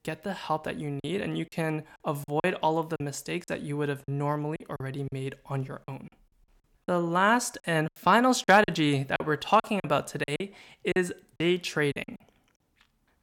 get the help that you need and you can avoid all of the mistakes that you would have normally already made on your own the last and final strategy that we're talking about today is day trading